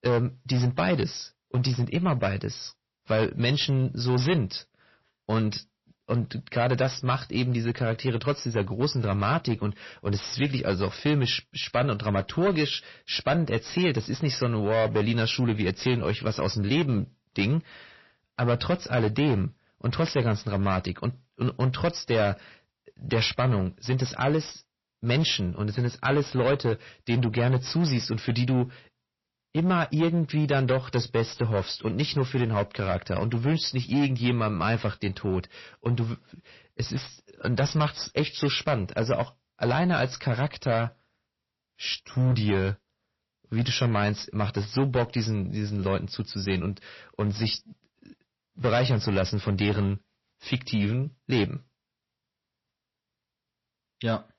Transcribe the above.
äh, die sind beides. Und die sind immer beides. Weil Menschen so sind. Und. Und gerade das macht eben diese Charaktere trotz dieser großen Dramatik und, und es ist wirklich also auch filmisch spannend und dramaturgisch spannend erzählt. Das ist nicht so eine oh, Berliner Schule, wir erzählen euch was aus dem Leben Ding. Aber trotz alledem und trotz der ganzen Dramatik und, und, und trotz der, der Spannung sind es alles Menschen und es sind es alles Leute, denen du gerne zusiehst und für die du immer irgendwie dann doch das Beste hoffst und nicht nur für den Hauptcharakter und du wünschst nicht irgendjemandem einfach den Tod und du es ist und das macht es echt so spannend also auch alleine als Charakterstudie wie du schon meinst macht es so bock diesen diesen leuten zuzusehen und, und sich bereichern zu lassen von deren fiktiven Leben ja